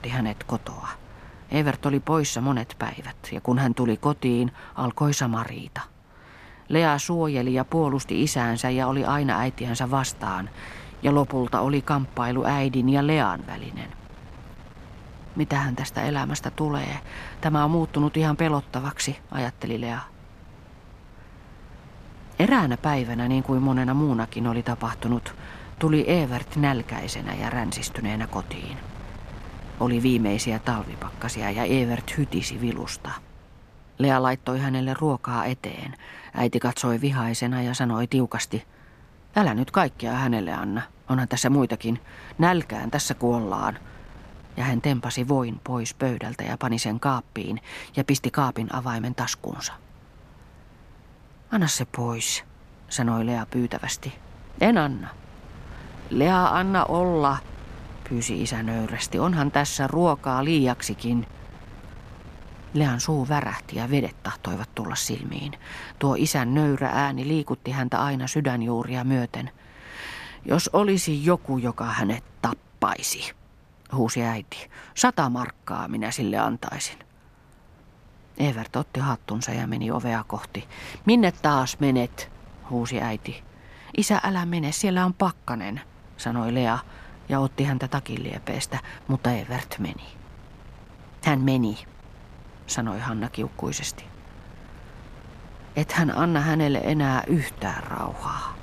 hänet kotoa. Evert oli poissa monet päivät ja kun hän tuli kotiin, alkoi riita. Lea suojeli ja puolusti isäänsä ja oli aina äitiensä vastaan, ja lopulta oli kamppailu äidin ja Lean välinen. Mitähän tästä elämästä tulee? Tämä on muuttunut ihan pelottavaksi, ajatteli Lea. Eräänä päivänä, niin kuin monena muunakin oli tapahtunut, tuli Evert nälkäisenä ja ränsistyneenä kotiin. Oli viimeisiä talvipakkasia ja Evert hytisi vilusta. Lea laittoi hänelle ruokaa eteen. Äiti katsoi vihaisena ja sanoi tiukasti, älä nyt kaikkea hänelle anna, onhan tässä muitakin, nälkään tässä kuollaan. Ja hän tempasi voin pois pöydältä ja pani sen kaappiin ja pisti kaapin avaimen taskuunsa. Anna se pois, sanoi Lea pyytävästi. En anna. Lea, anna olla, pyysi isä nöyrästi. Onhan tässä ruokaa liiaksikin. Lean suu värähti ja vedet tahtoivat tulla silmiin. Tuo isän nöyrä ääni liikutti häntä aina sydänjuuria myöten. Jos olisi joku, joka hänet tappaisi, huusi äiti. Sata markkaa minä sille antaisin. Evert otti hattunsa ja meni ovea kohti. Minne taas menet, huusi äiti. Isä, älä mene, siellä on pakkanen, sanoi Lea ja otti häntä takiliepeestä, mutta Evert meni. Hän meni, Sanoi Hanna kiukkuisesti. Et hän anna hänelle enää yhtään rauhaa.